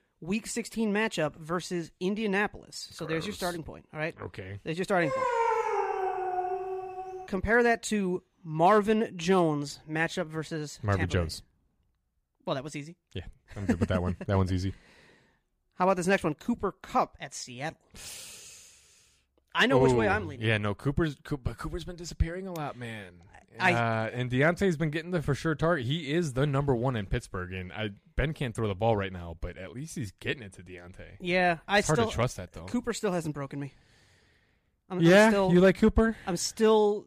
Week sixteen matchup versus Indianapolis. So there's your starting point. All right. Okay. There's your starting point. Compare that to Marvin Jones matchup versus Marvin Tampa Bay. Jones. Well, that was easy. Yeah, I'm good with that one. that one's easy. How about this next one? Cooper Cup at Seattle. I know oh, which way I'm leaning. Yeah, no, Cooper's Cooper's been disappearing a lot, man. I, uh, I, and Deontay's been getting the for sure target. He is the number one in Pittsburgh, and I. Ben can't throw the ball right now, but at least he's getting it to Deontay. Yeah, I it's hard still to trust that though. Cooper still hasn't broken me. I'm, yeah, I'm still, you like Cooper? I'm still,